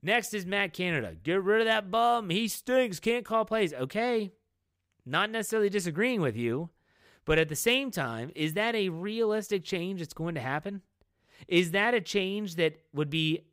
Next is Matt Canada. Get rid of that bum. He stinks. Can't call plays. Okay. Not necessarily disagreeing with you, but at the same time, is that a realistic change that's going to happen? Is that a change that would be